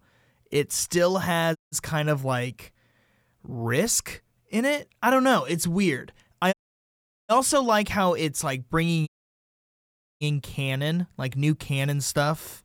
It still has kind of like risk in it. I don't know. It's weird. I also like how it's like bringing in canon, like new canon stuff